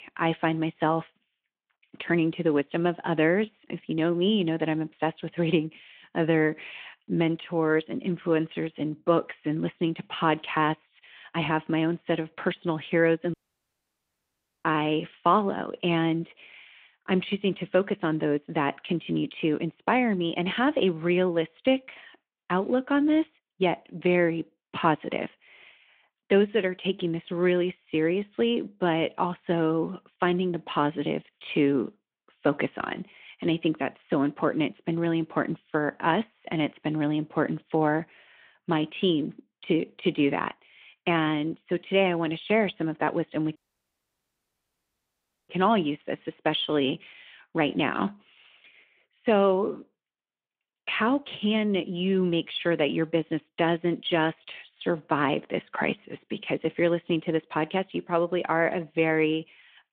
I find myself turning to the wisdom of others. If you know me, you know that I'm obsessed with reading other mentors and influencers and books and listening to podcasts. I have my own set of personal heroes and I follow. And I'm choosing to focus on those that continue to inspire me and have a realistic outlook on this, yet very positive those that are taking this really seriously but also finding the positive to focus on and i think that's so important it's been really important for us and it's been really important for my team to to do that and so today i want to share some of that wisdom with can all use this especially right now so how can you make sure that your business doesn't just survive this crisis? Because if you're listening to this podcast, you probably are a very